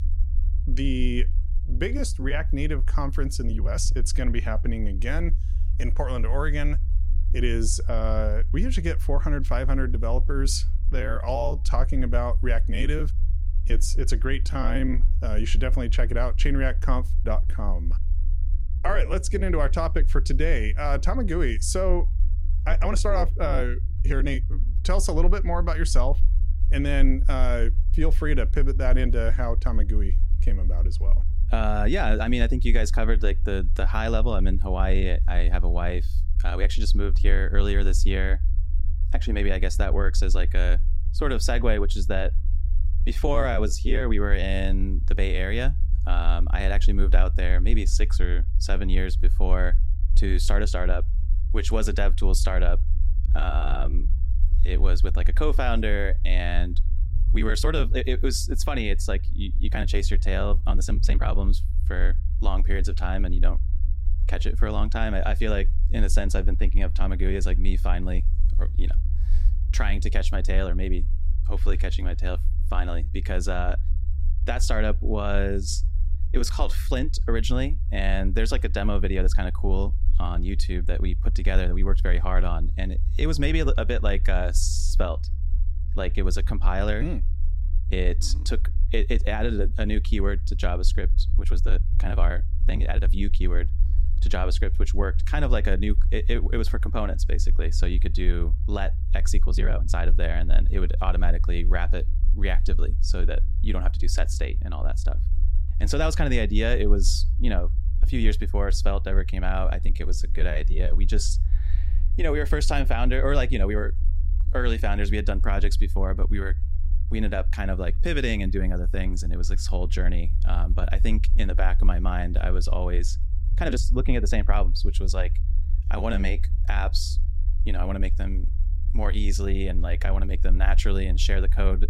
the biggest react native conference in the us it's going to be happening again in portland oregon it is uh, we usually get 400 500 developers there all talking about react native it's it's a great time uh, you should definitely check it out chainreactconf.com all right let's get into our topic for today uh, Tamagui. so i, I want to start off uh, here nate tell us a little bit more about yourself and then uh, feel free to pivot that into how Tamagui came about as well uh, yeah i mean i think you guys covered like the the high level i'm in hawaii i have a wife uh, we actually just moved here earlier this year actually maybe i guess that works as like a sort of segue which is that before I was here, we were in the Bay Area. Um, I had actually moved out there maybe six or seven years before to start a startup, which was a dev tools startup. Um, it was with like a co-founder, and we were sort of. It, it was. It's funny. It's like you, you kind of chase your tail on the same problems for long periods of time, and you don't catch it for a long time. I, I feel like, in a sense, I've been thinking of Tomagui as like me finally, or you know, trying to catch my tail, or maybe hopefully catching my tail. For finally because uh, that startup was it was called flint originally and there's like a demo video that's kind of cool on youtube that we put together that we worked very hard on and it, it was maybe a, a bit like uh, spelt like it was a compiler mm. it mm-hmm. took it, it added a, a new keyword to javascript which was the kind of our thing it added a view keyword to JavaScript, which worked kind of like a new, it, it was for components basically. So you could do let x equals zero inside of there, and then it would automatically wrap it reactively so that you don't have to do set state and all that stuff. And so that was kind of the idea. It was, you know, a few years before Svelte ever came out, I think it was a good idea. We just, you know, we were first time founder, or like, you know, we were early founders. We had done projects before, but we were, we ended up kind of like pivoting and doing other things. And it was this whole journey. Um, but I think in the back of my mind, I was always, kind of just looking at the same problems which was like i want to make apps you know i want to make them more easily and like i want to make them naturally and share the code